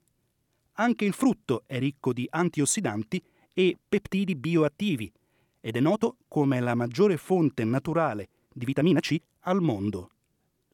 Anche il frutto è ricco di antiossidanti e peptidi bioattivi ed è noto come la maggiore fonte naturale di vitamina C al mondo.